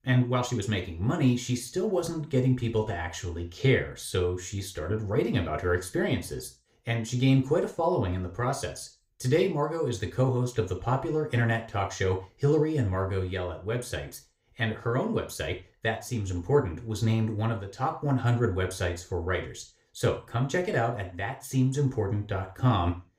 And while she was making money, she still wasn't getting people to actually care. So she started writing about her experiences, and she gained quite a following in the process. Today, Margot is the co host of the popular internet talk show Hillary and Margot Yell at Websites, and her own website, That Seems Important, was named one of the top 100 websites for writers. So come check it out at ThatSeemsImportant.com,